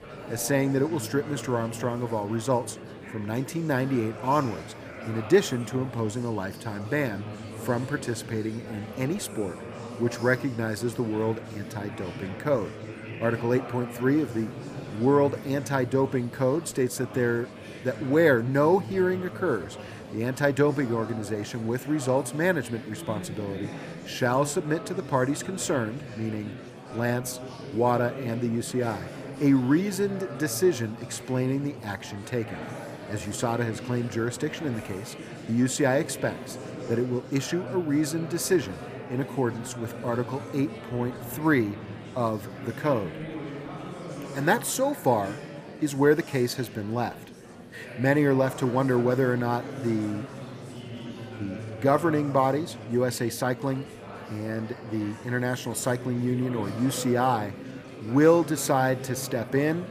as saying that it will strip Mr Armstrong of all results from 1998 onwards in addition to imposing a lifetime ban from participating in any sport which recognizes the World Anti-Doping Code Article 8.3 of the World Anti-Doping Code states that there That where no hearing occurs, the anti doping organization with results management responsibility shall submit to the parties concerned, meaning Lance, WADA, and the UCI, a reasoned decision explaining the action taken. As USADA has claimed jurisdiction in the case, the UCI expects that it will issue a reasoned decision in accordance with Article 8.3 of the Code. And that so far is where the case has been left many are left to wonder whether or not the the governing bodies USA Cycling and the International Cycling Union or UCI will decide to step in